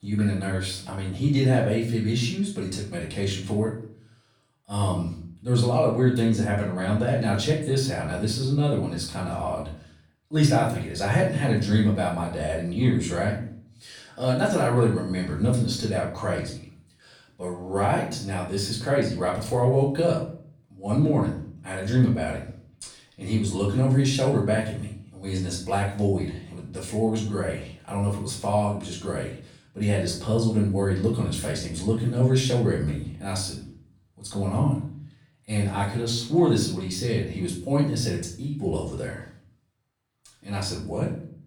You've been a nurse. I mean, he did have AFib issues, but he took medication for it. Um, there was a lot of weird things that happened around that. Now, check this out. Now, this is another one that's kind of odd. At least I think it is. I hadn't had a dream about my dad in years, right? Uh, not that I really remember. Nothing that stood out crazy. But right now, this is crazy. Right before I woke up one morning, I had a dream about him. And he was looking over his shoulder back at me, and we was in this black void. It was, the floor was gray. I don't know if it was fog; it was just gray. But he had this puzzled and worried look on his face, and he was looking over his shoulder at me. And I said, "What's going on?" And I could have swore this is what he said. He was pointing and said, "It's evil over there." And I said, "What?"